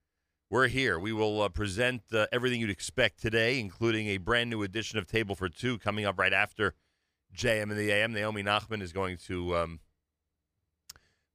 We're here. We will uh, present uh, everything you'd expect today, including a brand new edition of Table for Two coming up right after JM and the AM. Naomi Nachman is going to um,